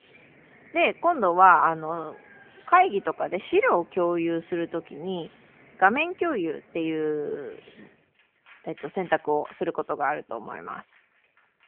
。で、今度は、あの、会議とかで資料を共有するときに、画面共有っていう、えっと、選択をすることがあると思います